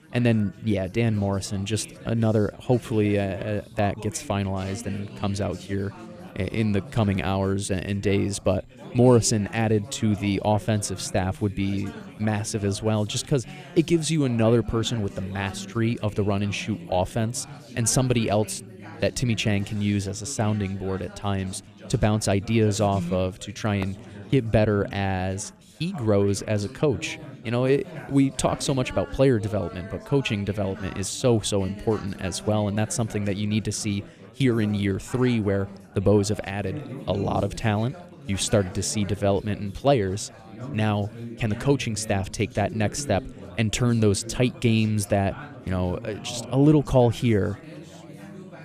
And then, yeah, Dan Morrison, just another, hopefully uh, that gets finalized and comes out here in the coming hours and days. But Morrison added to the offensive staff would be massive as well, just because it gives you another person with the mastery of the run and shoot offense and somebody else that Timmy Chang can use as a sounding board at times to bounce ideas off mm-hmm. of to try and. Get better as he grows as a coach. You know, it, we talk so much about player development, but coaching development is so, so important as well. And that's something that you need to see here in year three, where the Bows have added a lot of talent. You've started to see development in players. Now, can the coaching staff take that next step and turn those tight games that, you know, just a little call here?